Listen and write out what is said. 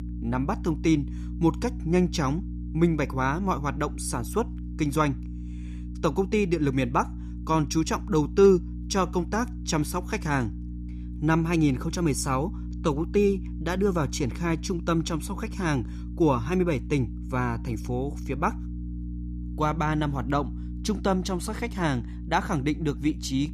nắm bắt thông tin một cách nhanh chóng, minh bạch hóa mọi hoạt động sản xuất kinh doanh Tổng công ty Điện lực miền Bắc còn chú trọng đầu tư cho công tác chăm sóc khách hàng. Năm 2016, Tổng công ty đã đưa vào triển khai trung tâm chăm sóc khách hàng của 27 tỉnh và thành phố phía Bắc. Qua 3 năm hoạt động, trung tâm chăm sóc khách hàng đã khẳng định được vị trí